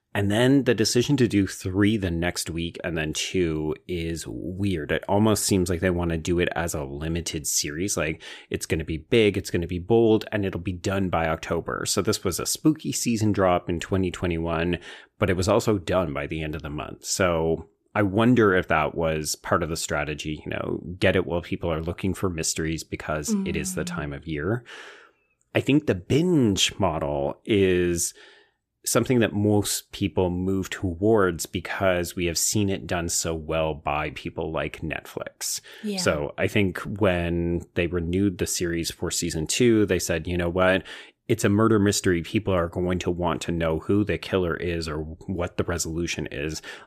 And then the decision to do three the next week and then two is weird. It almost seems like they want to do it as a limited series. Like it's going to be big, it's going to be bold, and it'll be done by October. So this was a spooky season drop in 2021, but it was also done by the end of the month. So I wonder if that was part of the strategy, you know, get it while people are looking for mysteries because mm. it is the time of year. I think the binge model is. Something that most people move towards because we have seen it done so well by people like Netflix. Yeah. So I think when they renewed the series for season two, they said, you know what? It's a murder mystery. People are going to want to know who the killer is or what the resolution is.